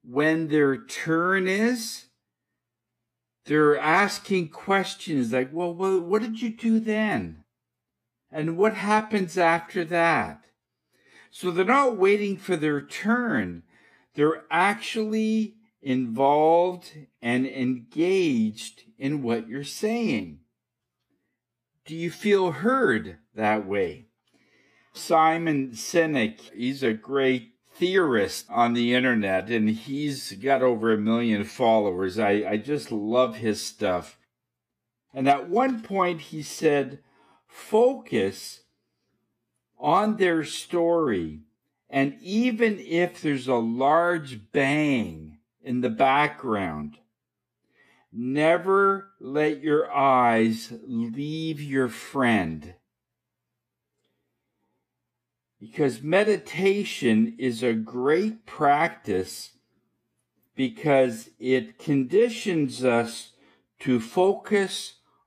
when their turn is. They're asking questions like, well, what did you do then? And what happens after that? So they're not waiting for their turn. They're actually involved and engaged in what you're saying. Do you feel heard that way? Simon Sinek, he's a great theorist on the internet and he's got over a million followers. I, I just love his stuff. And at one point, he said, Focus on their story. And even if there's a large bang in the background, never let your eyes leave your friend. Because meditation is a great practice because it conditions us to focus